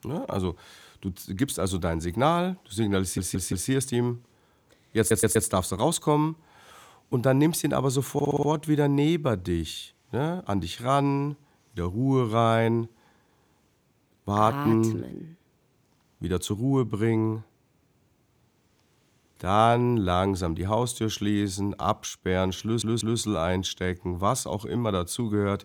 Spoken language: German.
Ja, also du gibst also dein Signal. Du signalisierst ihm, jetzt darfst du rauskommen. Und dann nimmst du ihn aber sofort wieder neben dich. Ne? An dich ran, wieder Ruhe rein, warten, Atmen. wieder zur Ruhe bringen. Dann langsam die Haustür schließen, absperren, Schlüssel einstecken, was auch immer dazugehört.